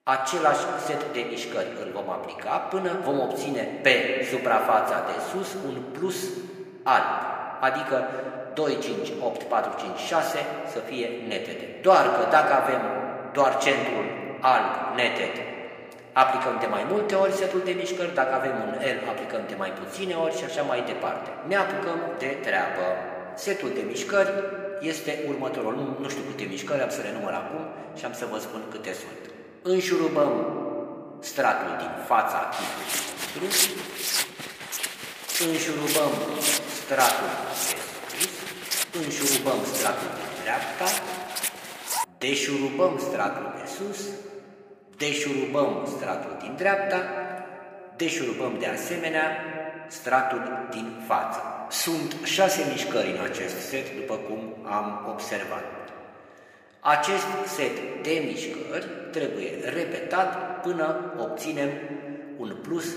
Același set de mișcări îl vom aplica până vom obține pe suprafața de sus un plus alb. Adică 2, 5, 8, 4, 5, 6 să fie netede. Doar că dacă avem doar centrul alb neted, aplicăm de mai multe ori setul de mișcări, dacă avem un L aplicăm de mai puține ori și așa mai departe. Ne apucăm de treabă. Setul de mișcări este următorul, nu, nu știu câte mișcări, am să le număr acum și am să vă spun câte sunt. Înșurubăm stratul din fața chipului nostru, înșurubăm stratul de sus, înșurubăm stratul din dreapta, deșurubăm stratul de sus, deșurubăm stratul din dreapta, deșurubăm de asemenea stratul din față. Sunt șase mișcări în acest set, după cum am observat. Acest set de mișcări trebuie repetat până obținem un plus